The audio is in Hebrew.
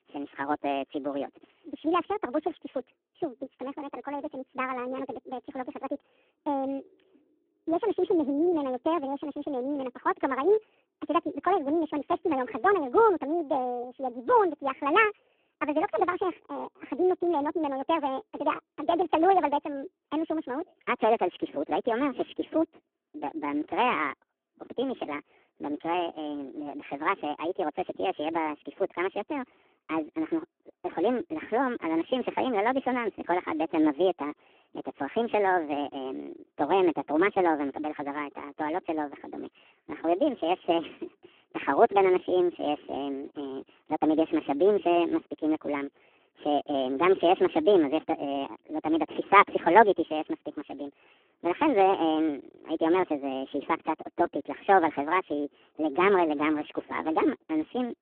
שנסחרות ציבוריות. בשביל לאפשר תרבות של שקיפות. שוב, בהצטמך באמת על כל הידע שנצבר על העניין הזה בפסיכולוגיה חברתית. יש אנשים שנהנים ממנה יותר ויש אנשים שנהנים ממנה פחות, כלומר, האם... את יודעת, כי בכל הארגונים יש מניפסטים היום. חזון הארגון הוא תמיד שיהיה גיוון ותהיה הכללה, אבל זה לא קצת דבר שאחדים נוטים ליהנות ממנו יותר, ואת יודעת, הדגל תלוי, אבל בעצם אין לו שום משמעות. את שואלת על שקיפות, והייתי אומר ששקיפות, במקרה האופטימי שלה, במקרה, בחברה שהייתי רוצה שתהיה, שיהיה בה שקיפות כמה שיותר, אז אנחנו יכולים לחלום על אנשים שחיים ללא דיסוננס, שכל אחד בעצם מביא את, ה, את הצרכים שלו ותורם את התרומה שלו ומקבל חזרה את התועלות שלו וכדומה. אנחנו יודעים שיש תחרות בין אנשים, שיש, לא תמיד יש משאבים שמספיקים לכולם. שגם כשיש משאבים, אז יש, לא תמיד התפיסה הפסיכולוגית היא שיש מספיק משאבים. ולכן זה, הייתי אומר שזה שאיפה קצת אוטופית לחשוב על חברה שהיא לגמרי, לגמרי שקופה, וגם אנשים